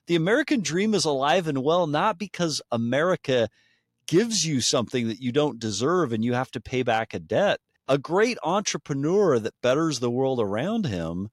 the American dream is alive and well, not because America gives you something that you don't deserve and you have to pay back a debt. A great entrepreneur that betters the world around him